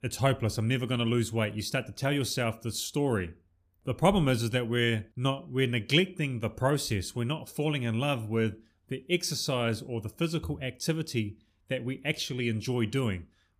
It's hopeless. I'm never going to lose weight. You start to tell yourself the story. The problem is, is that we're not. We're neglecting the process. We're not falling in love with the exercise or the physical activity that we actually enjoy doing.